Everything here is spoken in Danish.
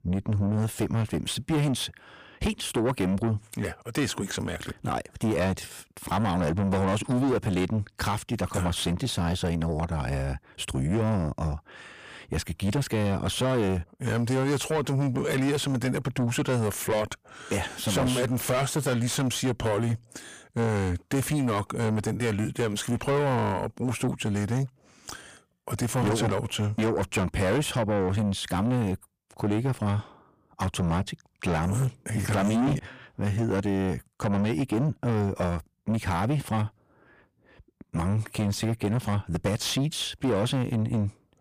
Så bliver hendes helt store gennembrud. Ja, og det er sgu ikke så mærkeligt. Nej, det er et fremragende album, hvor hun også udvider paletten kraftigt. Der kommer ja. synthesizer ind over, der er stryger og, og jeg skal give dig, skal jeg, og så... Øh... Ja, men det er jo, jeg tror, at hun allierer sig med den der producer, der hedder Flod, ja, som, som også... er den første, der ligesom siger Polly... Øh, det er fint nok øh, med den der lyd der, men skal vi prøve at, at bruge studiet lidt, ikke? Og det får han så lov til. Jo, og John Paris hopper over sin gamle kollega fra Automatic, Glam, Automatic Glamini, hvad hedder det, kommer med igen, øh, og Mick Harvey fra, mange kender sikkert kender fra, The Bad Seeds, bliver også en, en,